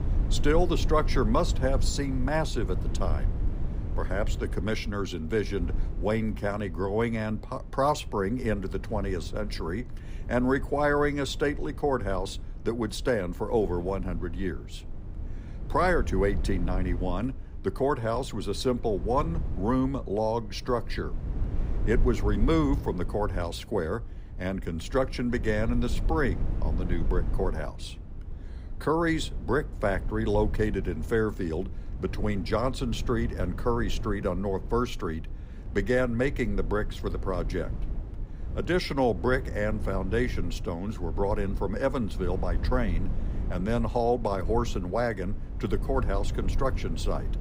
Still, the structure must have seemed massive at the time. Perhaps the commissioners envisioned Wayne County growing and po- prospering into the 20th century and requiring a stately courthouse that would stand for over 100 years. Prior to 1891, the courthouse was a simple one room log structure. It was removed from the courthouse square. And construction began in the spring on the new brick courthouse. Curry's brick factory, located in Fairfield between Johnson Street and Curry Street on North First Street, began making the bricks for the project. Additional brick and foundation stones were brought in from Evansville by train and then hauled by horse and wagon to the courthouse construction site.